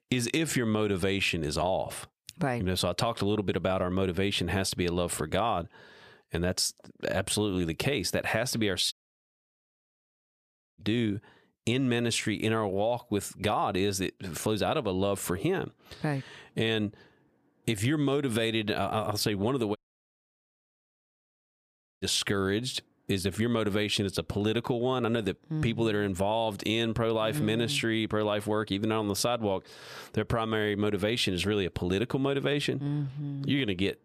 is if your motivation is off. Right. You know, so i talked a little bit about our motivation has to be a love for god and that's absolutely the case that has to be our central do in ministry in our walk with god is it flows out of a love for him right. and if you're motivated i'll say one of the ways discouraged is if your motivation is a political one i know that mm-hmm. people that are involved in pro-life mm-hmm. ministry pro-life work even out on the sidewalk their primary motivation is really a political motivation. Mm-hmm. You're going to get